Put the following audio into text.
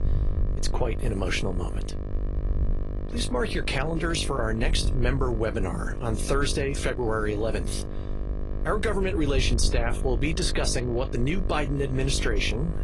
It's quite an emotional moment. Please mark your calendars for our next member webinar on Thursday, February 11th. Our government relations staff will be discussing what the new Biden administration